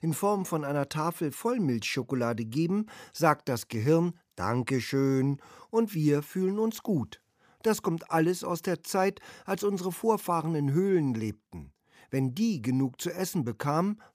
in Form von einer Tafel Vollmilchschokolade geben, sagt das Gehirn danke schön und wir fühlen uns gut. Das kommt alles aus der Zeit, als unsere Vorfahren in Höhlen lebten. Wenn die genug zu essen bekamen,